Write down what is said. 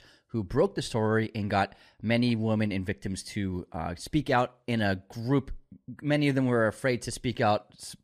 who broke the story and got many women and victims to uh, speak out in a group. many of them were afraid to speak out